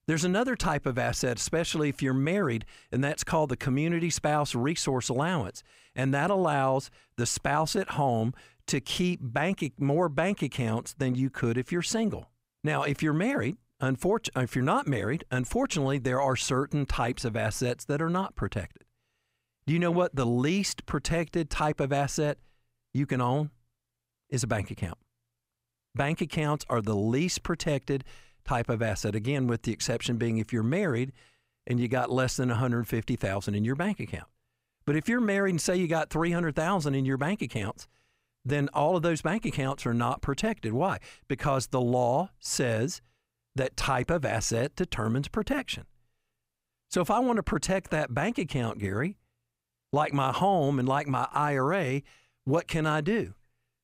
There's another type of asset, especially if you're married, and that's called the Community Spouse Resource Allowance. And that allows the spouse at home to keep bank, more bank accounts than you could if you're single. Now if you're married, unfor- if you're not married, unfortunately, there are certain types of assets that are not protected. Do you know what? The least protected type of asset you can own is a bank account. Bank accounts are the least protected type of asset, again, with the exception being if you're married and you got less than 150,000 in your bank account. But if you're married and say you got 300,000 in your bank accounts, then all of those bank accounts are not protected. Why? Because the law says that type of asset determines protection. So, if I want to protect that bank account, Gary, like my home and like my IRA, what can I do?